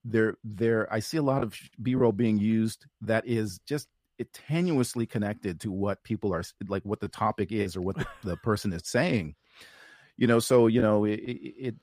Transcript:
they there, I see a lot of B roll being used that is just tenuously connected to what people are like, what the topic is, or what the, the person is saying. You know, so, you know, it,